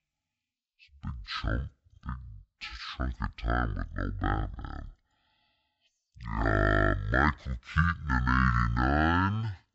Big jump, big chunk of time with no Batman. Yeah, uh, Michael Keaton in eighty